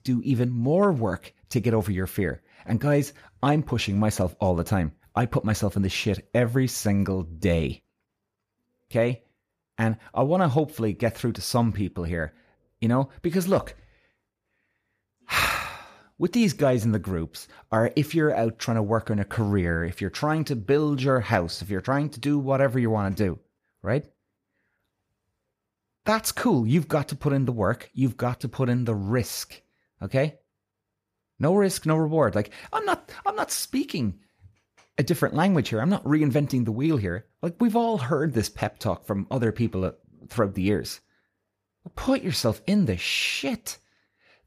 do even more work to get over your fear. And guys, I'm pushing myself all the time. I put myself in the shit every single day. Okay? And I wanna hopefully get through to some people here, you know, because look. With these guys in the groups, or if you're out trying to work on a career, if you're trying to build your house, if you're trying to do whatever you want to do, right? That's cool. You've got to put in the work, you've got to put in the risk, okay? No risk, no reward. Like I'm not I'm not speaking. A different language here. I'm not reinventing the wheel here. Like we've all heard this pep talk from other people throughout the years. But put yourself in the shit.